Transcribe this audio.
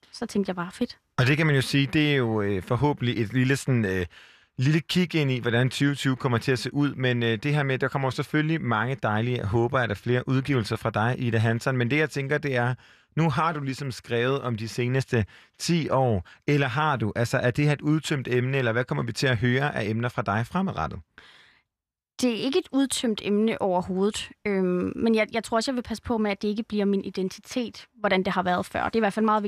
så tænkte jeg bare fedt. Og det kan man jo sige, det er jo øh, forhåbentlig et lille, sådan, øh, lille kig ind i, hvordan 2020 kommer til at se ud, men øh, det her med, der kommer selvfølgelig mange dejlige jeg håber, at der er flere udgivelser fra dig, Ida Hansen, men det jeg tænker, det er, nu har du ligesom skrevet om de seneste 10 år, eller har du, altså er det her et udtømt emne, eller hvad kommer vi til at høre af emner fra dig fremadrettet? Det er ikke et udtømt emne overhovedet, øh, men jeg, jeg tror også, jeg vil passe på med, at det ikke bliver min identitet, hvordan det har været før. Det er i hvert fald meget